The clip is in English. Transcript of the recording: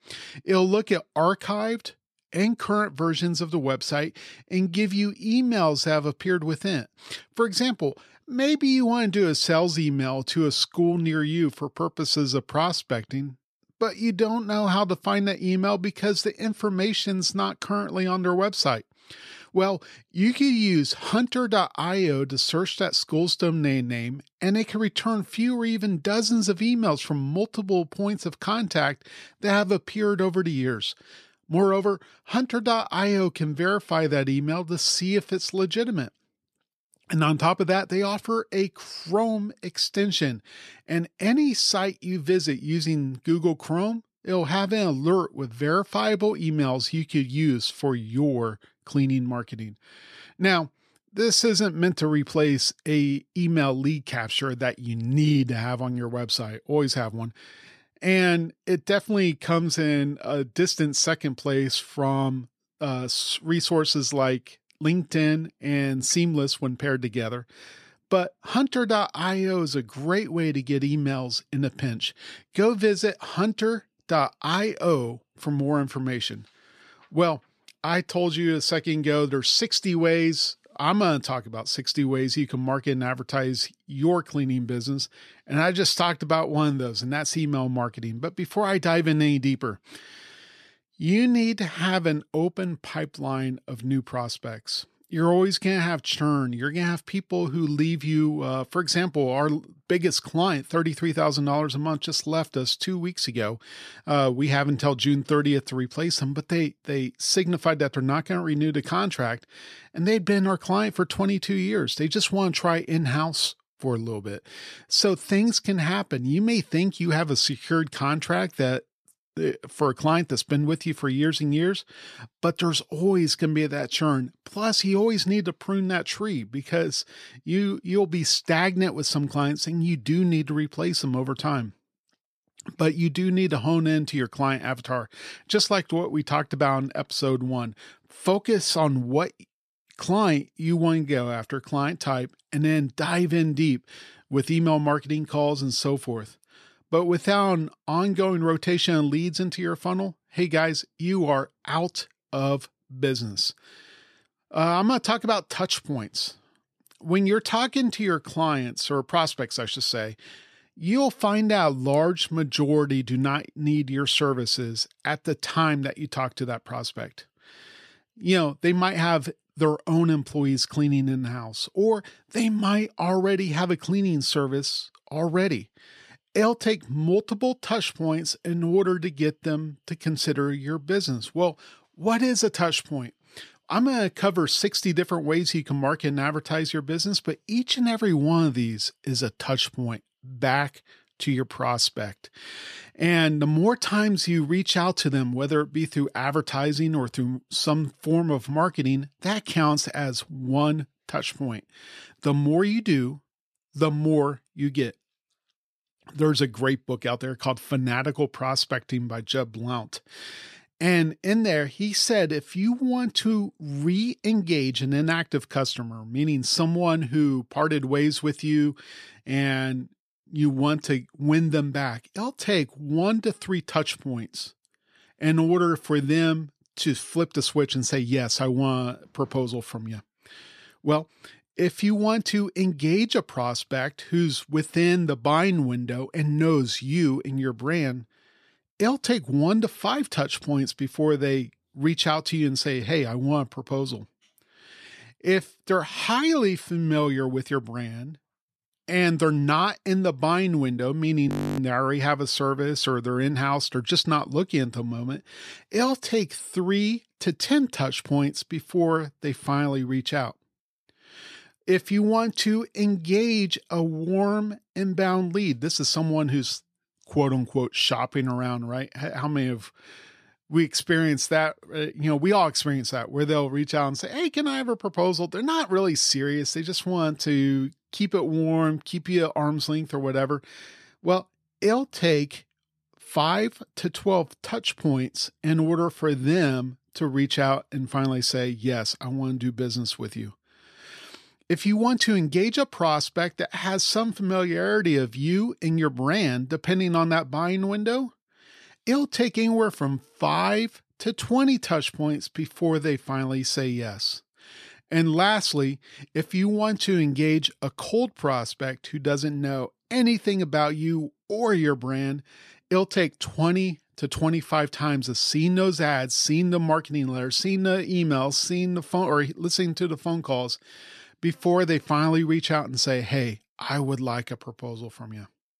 It'll look at archived and current versions of the website and give you emails that have appeared within. For example, Maybe you want to do a sales email to a school near you for purposes of prospecting, but you don't know how to find that email because the information's not currently on their website. Well, you could use hunter.io to search that school's domain name, and it can return few or even dozens of emails from multiple points of contact that have appeared over the years. Moreover, hunter.io can verify that email to see if it's legitimate. And on top of that they offer a chrome extension and any site you visit using Google Chrome it'll have an alert with verifiable emails you could use for your cleaning marketing. Now, this isn't meant to replace a email lead capture that you need to have on your website. Always have one. And it definitely comes in a distant second place from uh resources like LinkedIn and seamless when paired together. But hunter.io is a great way to get emails in a pinch. Go visit hunter.io for more information. Well, I told you a second ago there's 60 ways. I'm gonna talk about 60 ways you can market and advertise your cleaning business. And I just talked about one of those, and that's email marketing. But before I dive in any deeper you need to have an open pipeline of new prospects you're always going to have churn you're going to have people who leave you uh, for example our biggest client $33000 a month just left us two weeks ago uh, we have until june 30th to replace them but they they signified that they're not going to renew the contract and they have been our client for 22 years they just want to try in-house for a little bit so things can happen you may think you have a secured contract that for a client that's been with you for years and years but there's always going to be that churn plus you always need to prune that tree because you you'll be stagnant with some clients and you do need to replace them over time but you do need to hone into your client avatar just like what we talked about in episode 1 focus on what client you want to go after client type and then dive in deep with email marketing calls and so forth but, without an ongoing rotation and leads into your funnel, hey guys, you are out of business. Uh, I'm gonna talk about touch points when you're talking to your clients or prospects. I should say, you'll find out large majority do not need your services at the time that you talk to that prospect. You know they might have their own employees cleaning in the house or they might already have a cleaning service already. They'll take multiple touch points in order to get them to consider your business. Well, what is a touch point? I'm gonna cover 60 different ways you can market and advertise your business, but each and every one of these is a touch point back to your prospect. And the more times you reach out to them, whether it be through advertising or through some form of marketing, that counts as one touch point. The more you do, the more you get. There's a great book out there called Fanatical Prospecting by Jeb Blount. And in there, he said if you want to re engage an inactive customer, meaning someone who parted ways with you and you want to win them back, it'll take one to three touch points in order for them to flip the switch and say, Yes, I want a proposal from you. Well, if you want to engage a prospect who's within the buying window and knows you and your brand, it'll take one to five touch points before they reach out to you and say, hey, I want a proposal. If they're highly familiar with your brand and they're not in the buying window, meaning they already have a service or they're in-house or just not looking at the moment, it'll take three to 10 touch points before they finally reach out. If you want to engage a warm inbound lead, this is someone who's quote unquote shopping around, right? How many of we experienced that? You know, we all experience that where they'll reach out and say, Hey, can I have a proposal? They're not really serious. They just want to keep it warm, keep you at arm's length or whatever. Well, it'll take five to 12 touch points in order for them to reach out and finally say, Yes, I want to do business with you if you want to engage a prospect that has some familiarity of you and your brand depending on that buying window it'll take anywhere from 5 to 20 touch points before they finally say yes and lastly if you want to engage a cold prospect who doesn't know anything about you or your brand it'll take 20 to 25 times of seeing those ads seeing the marketing letter seeing the emails seeing the phone or listening to the phone calls before they finally reach out and say, hey, I would like a proposal from you.